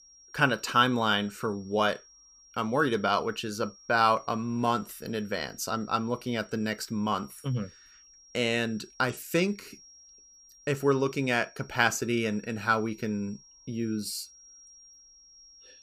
kind of timeline for what I'm worried about which is about a month in advance. I'm I'm looking at the next month. Mm-hmm. And I think if we're looking at capacity and, and how we can use